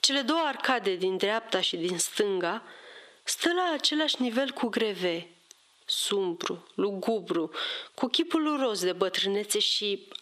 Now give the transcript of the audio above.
cele două arcade din dreapta și din stânga, stă la același nivel cu greve sumbru, lugubru, cu chipul roz de bătrânețe și